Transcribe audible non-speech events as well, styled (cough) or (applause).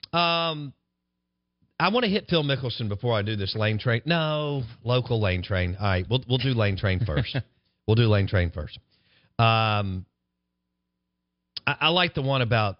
Um I want to hit Phil Mickelson before I do this. Lane train. No, local lane train. All right. We'll we'll do lane train first. (laughs) we'll do lane train first. Um I, I like the one about